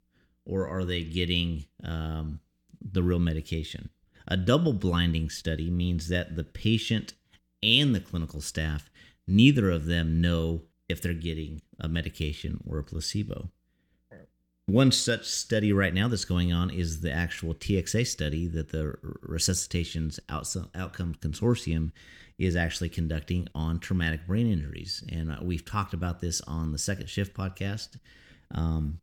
or are they getting um, the real medication. A double blinding study means that the patient and the clinical staff, neither of them know if they're getting a medication or a placebo. One such study right now that's going on is the actual TXA study that the resuscitations outcome consortium is actually conducting on traumatic brain injuries. And we've talked about this on the second shift podcast. Um,